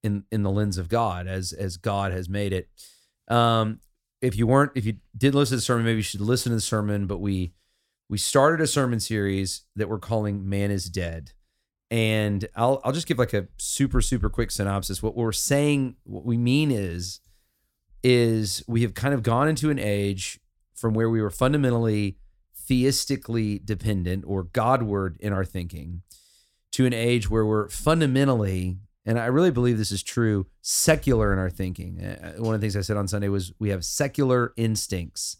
in in the lens of God as as God has made it. Um, if you weren't, if you did listen to the sermon, maybe you should listen to the sermon, but we we started a sermon series that we're calling Man Is Dead. And I'll I'll just give like a super, super quick synopsis. What we're saying, what we mean is is we have kind of gone into an age from where we were fundamentally theistically dependent or Godward in our thinking, to an age where we're fundamentally, and I really believe this is true, secular in our thinking. One of the things I said on Sunday was we have secular instincts.